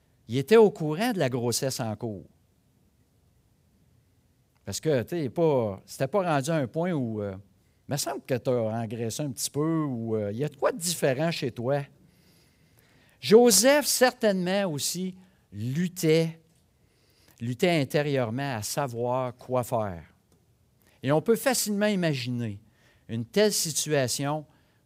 il était au courant de la grossesse en cours. Parce que tu sais, c'était pas rendu à un point où euh, il me semble que tu as engraissé un petit peu ou euh, il y a quoi de différent chez toi. Joseph, certainement aussi, luttait, luttait intérieurement à savoir quoi faire. Et on peut facilement imaginer une telle situation